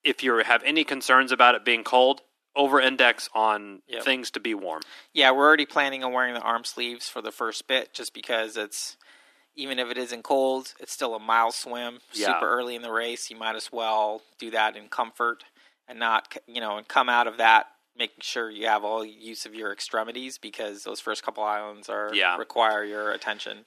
if you have any concerns about it being cold over index on yep. things to be warm yeah we're already planning on wearing the arm sleeves for the first bit just because it's even if it isn't cold it's still a mile swim yeah. super early in the race you might as well do that in comfort and not you know and come out of that making sure you have all use of your extremities because those first couple islands are yeah. require your attention